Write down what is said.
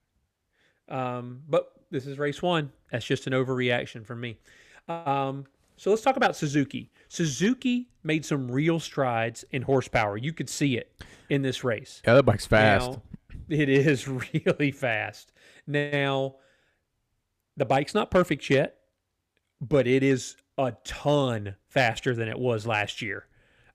but this is race one. That's just an overreaction from me. Um, so let's talk about Suzuki. Suzuki made some real strides in horsepower. You could see it in this race. Yeah, that bike's fast. Now, it is really fast. Now, the bike's not perfect yet, but it is a ton faster than it was last year.